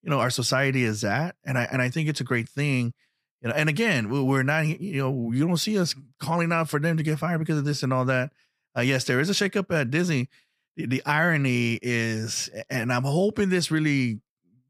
you know our society is at and i and I think it's a great thing. And again, we're not—you know—you don't see us calling out for them to get fired because of this and all that. Uh, yes, there is a shakeup at Disney. The irony is, and I'm hoping this really